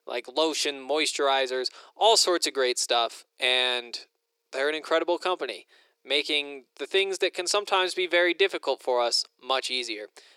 like lotion, moisturizers, all sorts of great stuff. And they're an incredible company, making the things that can sometimes be very difficult for us much easier.